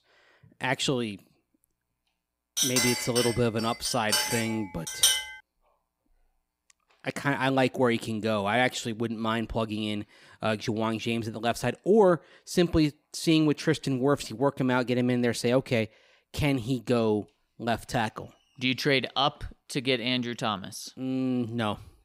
Actually, maybe it's a little bit of an upside thing, but I kind—I like where he can go. I actually wouldn't mind plugging in JaJuan uh, James at the left side, or simply seeing with Tristan Wirfs, he work him out, get him in there. Say, okay, can he go left tackle? Do you trade up to get Andrew Thomas? Mm, no,